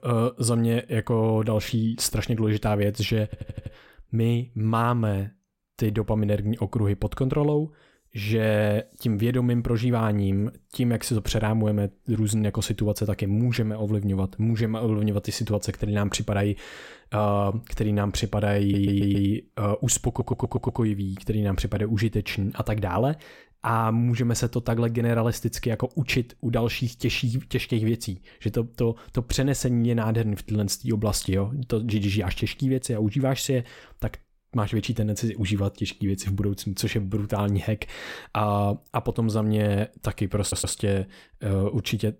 e, za mě jako další strašně důležitá věc, že my máme ty dopaminergní okruhy pod kontrolou, že tím vědomým prožíváním, tím, jak se to přerámujeme různé jako situace, taky můžeme ovlivňovat. Můžeme ovlivňovat ty situace, které nám připadají, které nám připadají uspokojivý, které nám připadají užitečný a tak dále. A můžeme se to takhle generalisticky jako učit u dalších těžkých, těžkých věcí. Že to, to, to, přenesení je nádherný v této oblasti. že když děláš těžké věci a užíváš si je, tak máš větší tendenci užívat těžké věci v budoucím což je brutální hack. A, a potom za mě taky prostě uh, určitě